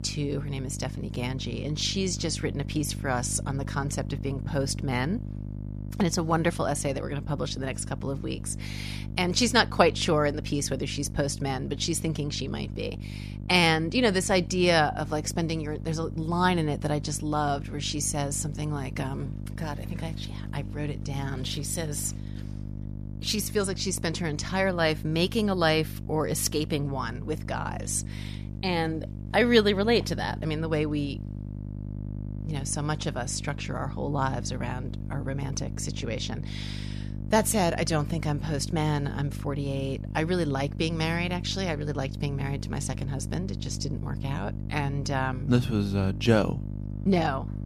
Her name is Stephanie Ganji and she's just written a piece for us on the concept of being post men and it's a wonderful essay that we're going to publish in the next couple of weeks. And she's not quite sure in the piece whether she's postman but she's thinking she might be. And you know this idea of like spending your there's a line in it that I just loved where she says something like um, god I think I actually I wrote it down. She says she feels like she's spent her entire life making a life or escaping one with guys. And I really relate to that. I mean the way we you know, so much of us structure our whole lives around our romantic situation. That said, I don't think I'm post men I'm 48. I really like being married. Actually, I really liked being married to my second husband. It just didn't work out. And um, this was uh, Joe. No, that